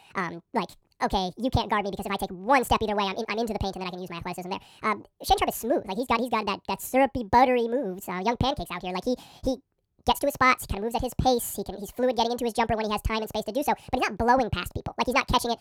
um Like, okay, you can't guard me because if I take one step either way, I'm in. I'm into the paint, and then I can use my athleticism there. Uh, Shane Sharp is smooth. Like he's got he's got that that syrupy buttery moves. Uh, young pancakes out here. Like he he gets to his spots he kind of moves at his pace he can he's fluid getting into his jumper when he has time and space to do so but he's not blowing past people like he's not catching it